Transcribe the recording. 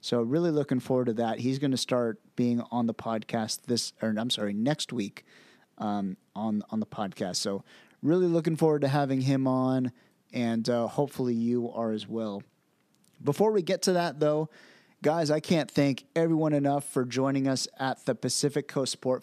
So really looking forward to that. He's going to start being on the podcast this or I'm sorry next week um, on on the podcast. So really looking forward to having him on and uh, hopefully you are as well before we get to that though guys i can't thank everyone enough for joining us at the pacific coast sport